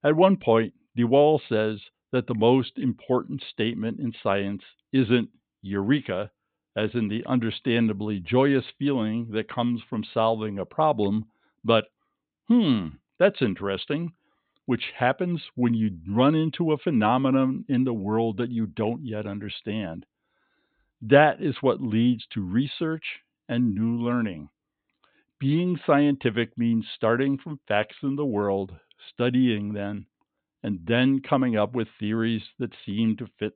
At one point, DeWall says that the most important statement in science isn't, Eureka, as in the understandably joyous feeling that comes from solving a problem, but, Hmm, that's interesting, which happens when you run into a phenomenon in the world that you don't yet understand. That is what leads to research and new learning. Being scientific means starting from facts in the world studying then and then coming up with theories that seem to fit